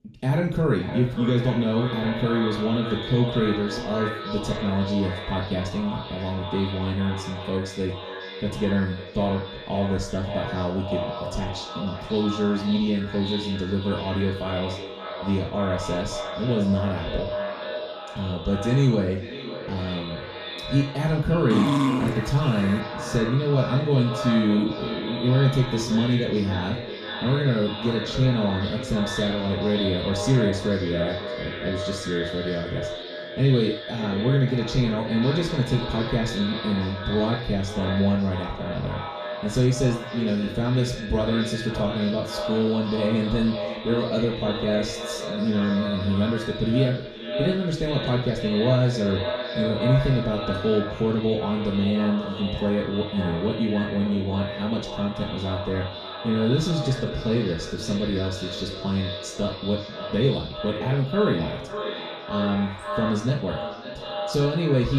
Adam Curry, if you guys don't know, Adam Curry was one of the co-creators of the technology of podcasting, along with Dave Weiner and some folks. They got together and thought up all this stuff about how we could attach enclosures, media enclosures, and deliver audio files. Via RSS. It was not Apple. Uh, but anyway, um, he Adam Curry at the time said, you know what? I'm going to, we're going to take this money that we have and we're going to get a channel on XM Satellite Radio or Sirius Radio. It was just Sirius Radio, I guess. Anyway, uh, we're going to get a channel and we're just going to take podcasts and, and broadcast them one right after another. And so he says, you know, he found this brother and sister talking about school one day, and then there were other podcasts, you know, and, and he understood, but he had he didn't understand what podcasting was or you know anything about the whole portable on demand, you can play it, you know, what you want when you want, how much content was out there, you know, this is just a playlist of somebody else that's just playing stuff what they liked, what Adam Curry liked, um, from his network. So anyway, he